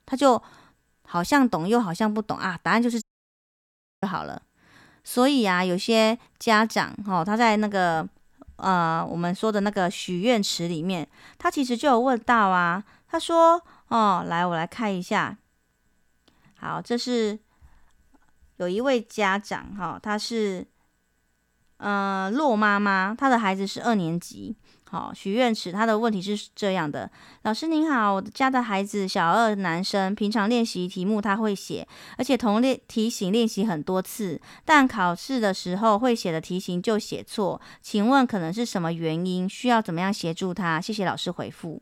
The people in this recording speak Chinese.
他就好像懂又好像不懂啊，答案就是就好了。所以啊，有些家长哈、哦，他在那个呃，我们说的那个许愿池里面，他其实就有问到啊，他说哦，来，我来看一下，好，这是有一位家长哈，他、哦、是呃洛妈妈，她的孩子是二年级。好，许愿池他的问题是这样的，老师您好，我家的孩子小二男生，平常练习题目他会写，而且同练题型练习很多次，但考试的时候会写的题型就写错，请问可能是什么原因？需要怎么样协助他？谢谢老师回复